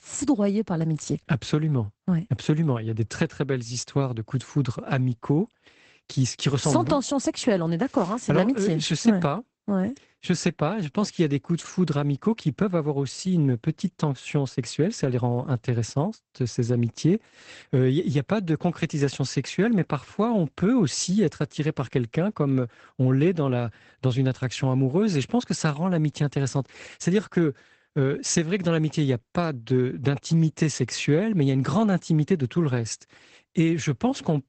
foudroyé par l'amitié absolument ouais. absolument il y a des très très belles histoires de coups de foudre amicaux qui, qui ressemblent sans tension sexuelle on est d'accord hein, c'est Alors, de l'amitié euh, je ne sais ouais. pas ouais. Je ne sais pas, je pense qu'il y a des coups de foudre amicaux qui peuvent avoir aussi une petite tension sexuelle, ça les rend intéressantes, ces amitiés. Il euh, n'y a pas de concrétisation sexuelle, mais parfois on peut aussi être attiré par quelqu'un comme on l'est dans, la, dans une attraction amoureuse, et je pense que ça rend l'amitié intéressante. C'est-à-dire que euh, c'est vrai que dans l'amitié, il n'y a pas de, d'intimité sexuelle, mais il y a une grande intimité de tout le reste. Et je pense qu'on